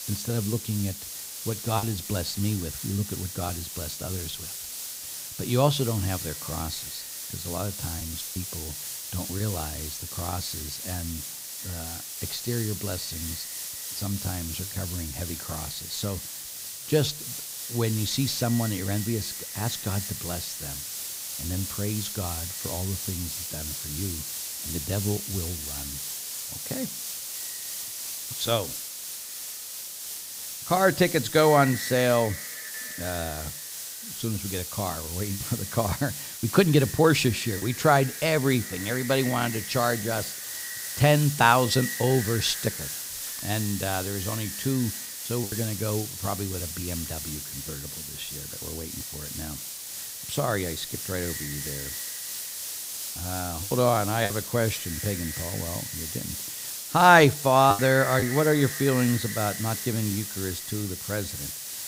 instead of looking at what god has blessed me with we look at what god has blessed others with but you also don't have their crosses because a lot of times people don't realize the crosses and the exterior blessings sometimes are covering heavy crosses so just when you see someone that you're envious, ask God to bless them and then praise God for all the things He's done for you and the devil will run. Okay. So car tickets go on sale uh, as soon as we get a car. We're waiting for the car. We couldn't get a Porsche this year. We tried everything. Everybody wanted to charge us ten thousand over sticker. And uh, there is only two, so we're going to go probably with a BMW convertible this year, but we're waiting for it now. I'm sorry, I skipped right over you there. Uh, hold on, I have a question, Pegan Paul. Well, you didn't. Hi, Father. Are you, What are your feelings about not giving Eucharist to the president?